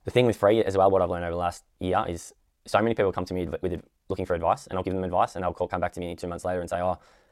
The thing with free as well, what I've learned over the last year is, so many people come to me with it, looking for advice, and I'll give them advice, and they'll call, come back to me two months later and say, "Oh,